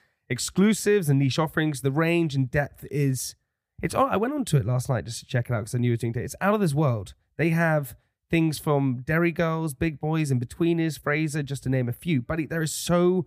exclusives, and niche offerings. The range and depth is it's oh, I went onto it last night just to check it out because I knew it, was doing it It's out of this world. They have things from Derry Girls, Big Boys, and Betweeners, Fraser, just to name a few. But there is so